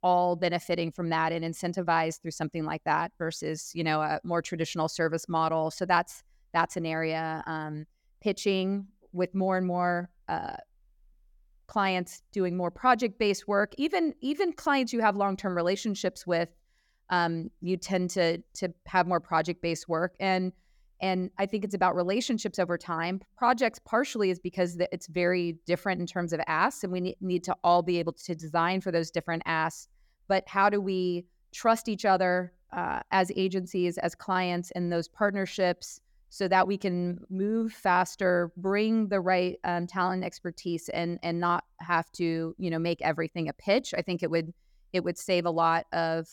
all benefiting from that and incentivized through something like that versus you know a more traditional service model? So that's that's an area um, pitching with more and more uh, clients doing more project based work. Even even clients you have long term relationships with. Um, you tend to to have more project based work, and and I think it's about relationships over time. Projects partially is because it's very different in terms of asks, and we ne- need to all be able to design for those different asks. But how do we trust each other uh, as agencies, as clients, in those partnerships, so that we can move faster, bring the right um, talent and expertise, and and not have to you know make everything a pitch. I think it would. It would save a lot of